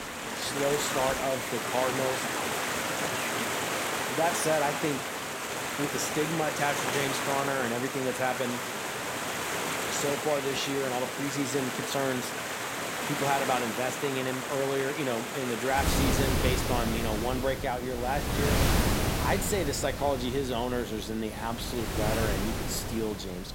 slow start of the Cardinals that said i think with the stigma attached to James Conner and everything that's happened so far this year and all the preseason concerns people had about investing in him earlier you know in the draft season based on you know one breakout year last year i'd say the psychology his owners is in the absolute gutter and you could steal james